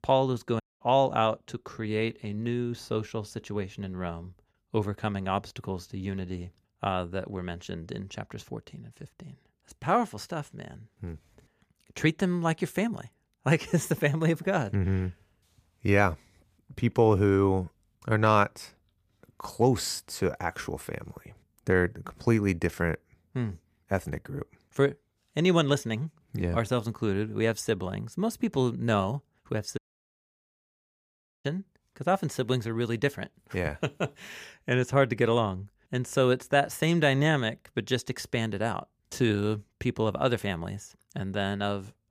Paul is going all out to create a new social situation in Rome, overcoming obstacles to unity uh, that were mentioned in chapters 14 and 15. It's powerful stuff, man. Hmm. Treat them like your family, like it's the family of God. Mm-hmm. Yeah. People who are not close to actual family, they're completely different. Hmm ethnic group. For anyone listening, yeah. ourselves included, we have siblings. Most people know who have siblings, tension cuz often siblings are really different. Yeah. and it's hard to get along. And so it's that same dynamic but just expanded out to people of other families and then of